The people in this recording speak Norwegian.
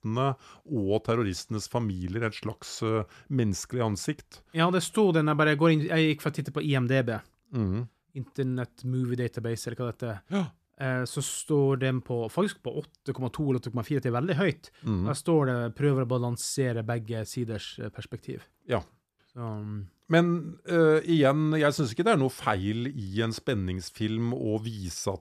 og terroristenes familier et slags uh, menneskelig ansikt. Ja, det sto jeg, jeg gikk for å titte på IMDB, mm. Internett Movie Database eller hva dette er. Ja. Så står den på, faktisk på 8,2-8,4 eller til veldig høyt. Der står det 'prøver å balansere begge siders perspektiv'. Ja. Så, um. Men uh, igjen, jeg syns ikke det er noe feil i en spenningsfilm å vise